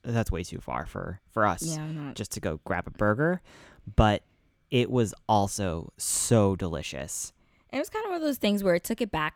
that's way too far for for us yeah, just to go grab a burger but it was also so delicious. It was kind of one of those things where it took it back